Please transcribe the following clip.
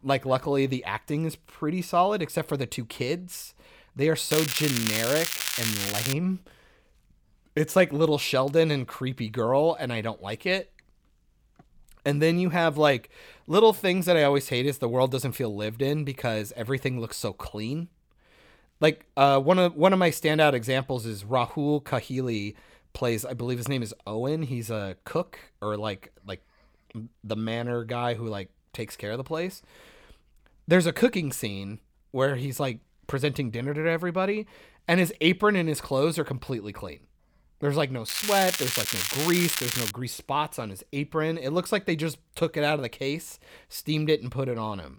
like luckily the acting is pretty solid except for the two kids they are so generic and lame it's like little Sheldon and creepy girl and i don't like it and then you have, like, little things that I always hate is the world doesn't feel lived in because everything looks so clean. Like, uh, one, of, one of my standout examples is Rahul Kahili plays, I believe his name is Owen. He's a cook or, like, like, the manor guy who, like, takes care of the place. There's a cooking scene where he's, like, presenting dinner to everybody. And his apron and his clothes are completely clean. There's like no sweat, there's like no grease, there's no grease spots on his apron. It looks like they just took it out of the case, steamed it and put it on him.